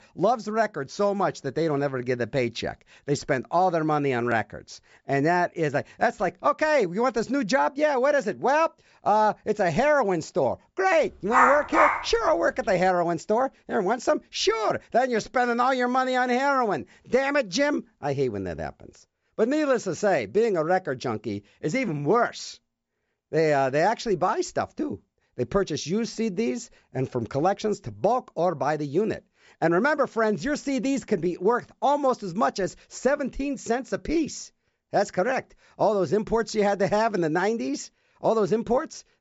loves records so much that they don't ever get the a paycheck. They spend all their money on records, and that is like that's like, OK, you want this new job? Yeah, what is it? Well, uh, it's a heroin store. Great. You want to work here? Sure, I'll work at the heroin store. and want some? Sure. Then you're spending all your money on heroin. Damn it, Jim, I hate when that happens. But needless to say, being a record junkie is even worse. They, uh, they actually buy stuff too they purchase used cd's and from collections to bulk or by the unit and remember friends your cd's can be worth almost as much as 17 cents a piece that's correct all those imports you had to have in the 90's all those imports